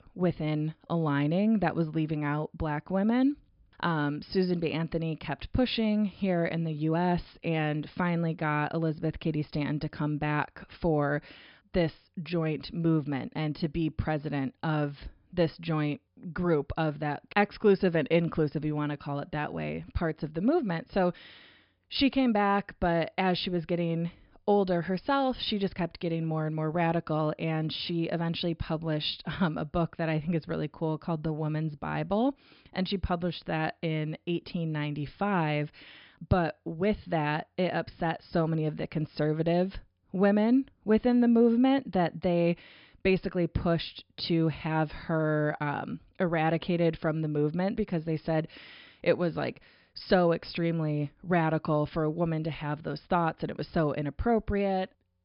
within aligning that was leaving out black women. Um, Susan B. Anthony kept pushing here in the US and finally got Elizabeth Cady Stanton to come back for this joint movement and to be president of this joint group of that exclusive and inclusive you want to call it that way parts of the movement so she came back but as she was getting older herself she just kept getting more and more radical and she eventually published um, a book that i think is really cool called the woman's bible and she published that in 1895 but with that it upset so many of the conservative women within the movement that they basically pushed to have her um, eradicated from the movement because they said it was like so extremely radical for a woman to have those thoughts and it was so inappropriate